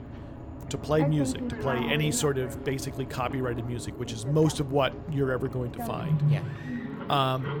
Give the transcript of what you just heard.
to play music, to play any sort of basically copyrighted music, which is most of what you're ever going to find, yeah, um,